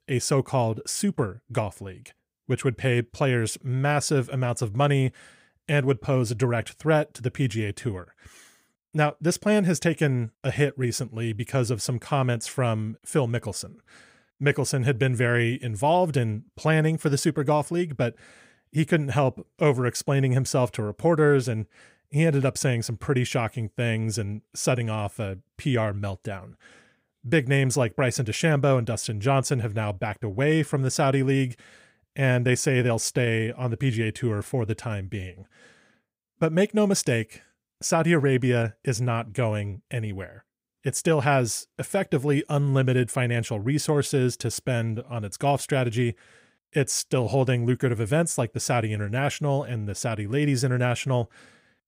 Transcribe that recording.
a so called Super Golf League, which would pay players massive amounts of money and would pose a direct threat to the PGA Tour. Now, this plan has taken a hit recently because of some comments from Phil Mickelson. Mickelson had been very involved in planning for the Super Golf League, but he couldn't help over-explaining himself to reporters, and he ended up saying some pretty shocking things and setting off a PR meltdown. Big names like Bryson DeChambeau and Dustin Johnson have now backed away from the Saudi League, and they say they'll stay on the PGA tour for the time being. But make no mistake, Saudi Arabia is not going anywhere. It still has effectively unlimited financial resources to spend on its golf strategy. It's still holding lucrative events like the Saudi International and the Saudi Ladies International.